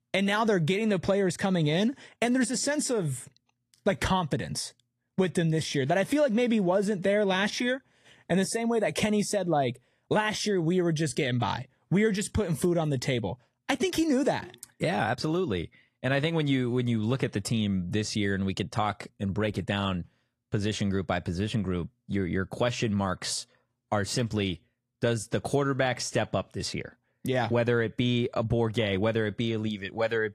and now they're getting the players coming in. And there's a sense of like confidence with them this year that I feel like maybe wasn't there last year. And the same way that Kenny said, like last year we were just getting by, we were just putting food on the table. I think he knew that. Yeah. Absolutely. And I think when you when you look at the team this year, and we could talk and break it down, position group by position group, your your question marks are simply: does the quarterback step up this year? Yeah. Whether it be a Bourget, whether it be a Leavitt, whether it